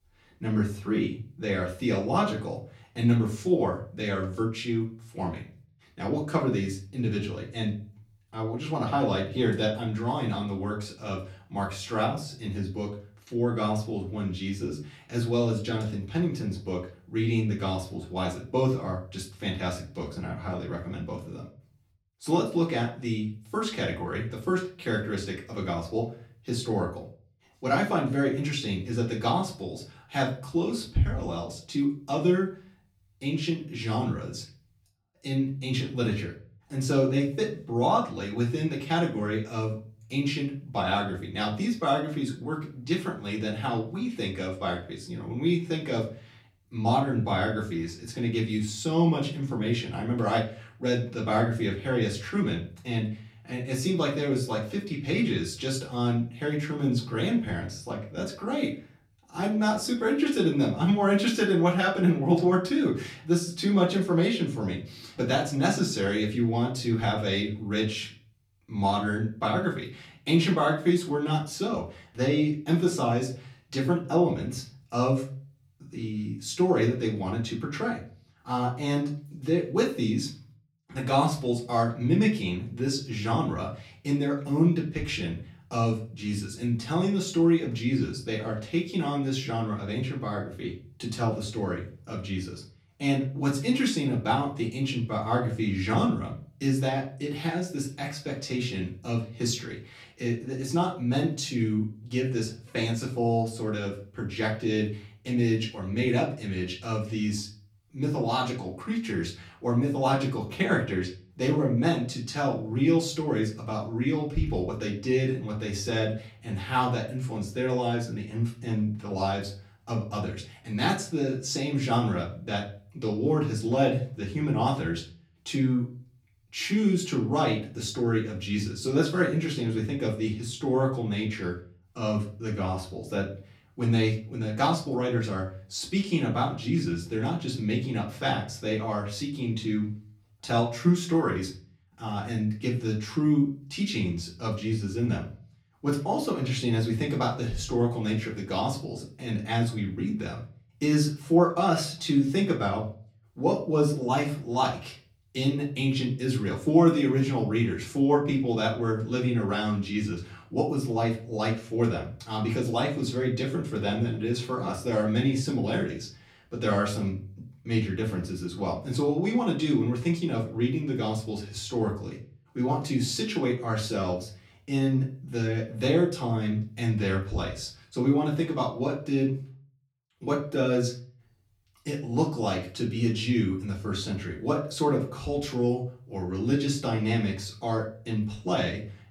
number three, they are theological, and number four, they are virtue-forming. Now we'll cover these individually, and I will just want to highlight here that I'm drawing on the works of Mark Strauss in his book. Four Gospels, One Jesus, as well as Jonathan Pennington's book, Reading the Gospels Wisely. Both are just fantastic books, and I would highly recommend both of them. So let's look at the first category, the first characteristic of a gospel, historical. What I find very interesting is that the gospels have close parallels to other ancient genres in ancient literature. And so they fit broadly within the category of ancient biography. Now these biographies work differently than how we think of biographies, you know. When we think of modern biographies, it's going to give you so much information. I remember I read the biography of Harry S Truman and it seemed like there was like 50 pages just on Harry Truman's grandparents. It's like that's great. I'm not super interested in them. I'm more interested in what happened in World War II. This is too much information for me. But that's necessary if you want to have a rich Modern biography. Ancient biographies were not so. They emphasized different elements of the story that they wanted to portray. Uh, and they, with these, the Gospels are mimicking this genre in their own depiction of Jesus. In telling the story of Jesus, they are taking on this genre of ancient biography to tell the story of Jesus. And what's interesting about the ancient biography genre. Is that it has this expectation of history. It, it's not meant to give this fanciful, sort of projected image or made up image of these mythological creatures or mythological characters. They were meant to tell real stories about real people, what they did and what they said, and how that influenced their lives and the, inf- and the lives of others. And that's the same genre that the Lord has led the human authors to. Choose to write the story of Jesus. So that's very interesting as we think of the historical nature of the Gospels. That when, they, when the Gospel writers are speaking about Jesus, they're not just making up facts, they are seeking to tell true stories uh, and give the true teachings of Jesus in them. What's also interesting as we think about the historical nature of the Gospels and as we read them is for us to think about what was life like. In ancient Israel, for the original readers, for people that were living around Jesus, what was life like for them? Um, because life was very different for them than it is for us. There are many similarities, but there are some major differences as well. And so, what we want to do when we're thinking of reading the Gospels historically, we want to situate ourselves in the, their time and their place. So, we want to think about what did, what does it look like to be a jew in the first century what sort of cultural or religious dynamics are in play